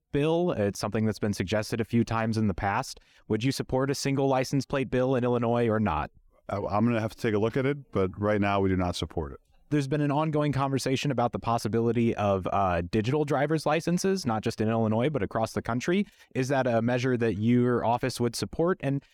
bill it's something that's been suggested a few times in the past would you support a single license plate bill in illinois or not I, i'm going to have to take a look at it but right now we do not support it there's been an ongoing conversation about the possibility of uh, digital driver's licenses, not just in Illinois, but across the country. Is that a measure that your office would support? And